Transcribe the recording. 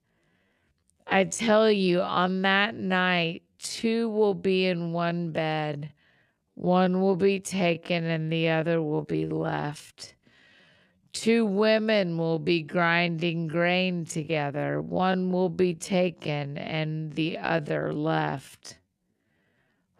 I tell you, on that night, two will be in one bed. One will be taken and the other will be left. Two women will be grinding grain together. One will be taken and the other left.